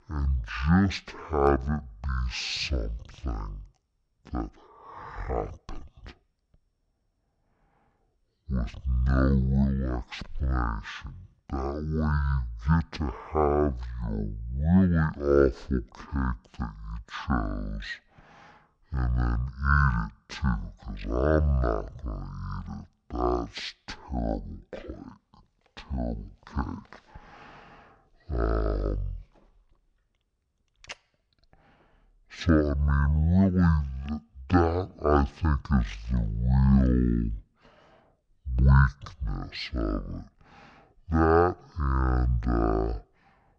and just have it be something that happened. With no real explanation. That way you get to have your really awful cake that you chose and then eat it too, because I'm not going to eat it. That's terrible cake. Terrible cake. Um, so, I mean, really, th- that I think is the real weakness of it. That and uh, uh,